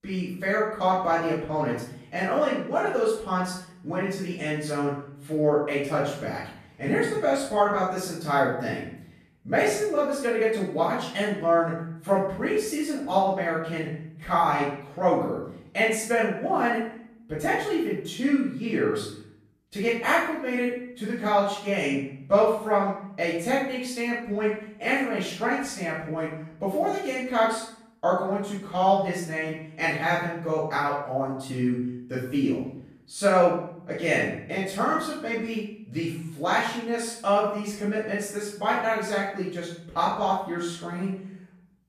be fair caught by the opponent, and only one of those punts went into the end zone. For a touchback. And here's the best part about this entire thing Mason Love is going to get to watch and learn from preseason All American Kai Kroger and spend one, potentially even two years to get acclimated to the college game, both from a technique standpoint and from a strength standpoint, before the Gamecocks are going to call his name and have him go out onto the field. So, Again, in terms of maybe the flashiness of these commitments, this might not exactly just pop off your screen,